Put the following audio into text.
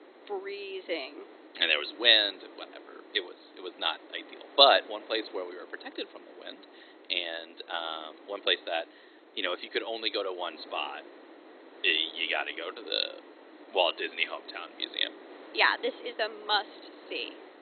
freezing, and there was wind. Whatever, it was it was not ideal. But one place where we were protected from the wind, and um, one place that you know, if you could only go to one spot, you got to go to the. Walt Disney Hometown Museum. Yeah, this is the must see.